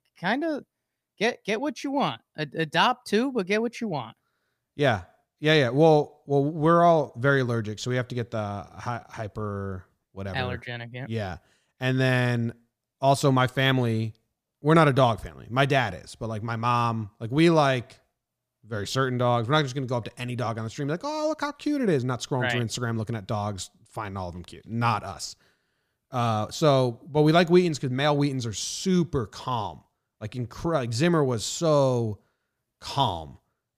kind of get get what you want. Adopt too, but get what you want. Yeah, yeah, yeah. Well, well, we're all very allergic, so we have to get the hi- hyper whatever. Allergenic, yeah. Yeah, and then also my family. We're not a dog family. My dad is, but like my mom, like we like very certain dogs. We're not just gonna go up to any dog on the stream, they're like oh look how cute it is. Not scrolling right. through Instagram looking at dogs, finding all of them cute. Not us. Uh, so but we like Wheatons because male Wheatons are super calm. Like in, like Zimmer was so calm.